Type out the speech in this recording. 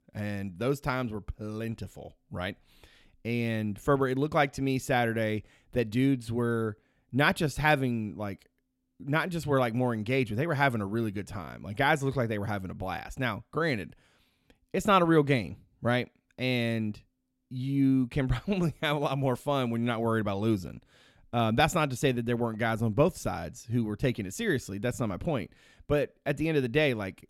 and those times were plentiful, right? And Ferber, it looked like to me Saturday that dudes were not just having like, not just were like more engaged, but they were having a really good time. Like, guys looked like they were having a blast. Now, granted, it's not a real game, right? And you can probably have a lot more fun when you're not worried about losing. Um, that's not to say that there weren't guys on both sides who were taking it seriously. That's not my point. But at the end of the day, like,